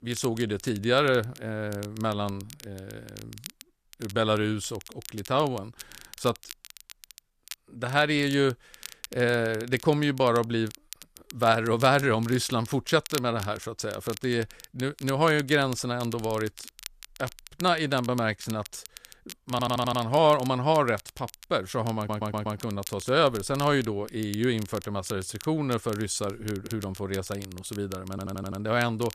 vi såg ju det tidigare mellan Belarus och Litauen. Så att det här är ju, eh, det kommer ju bara att bli värre och värre om Ryssland fortsätter med det här så att säga. För att det är, nu, nu har ju gränserna ändå varit öppna i den bemärkelsen att man har, om man har rätt papper så har man kunnat ta sig över. Sen har ju då EU infört en massa restriktioner för ryssar hur, hur de får resa in och så vidare. Men det har ändå,